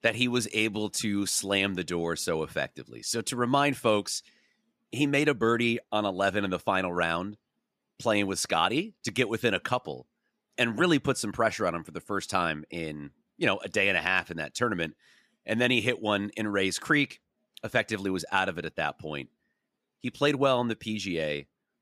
that he was able to slam the door so effectively. So to remind folks, he made a birdie on 11 in the final round playing with Scotty to get within a couple and really put some pressure on him for the first time in, you know, a day and a half in that tournament. And then he hit one in Rays Creek, effectively was out of it at that point. He played well in the PGA,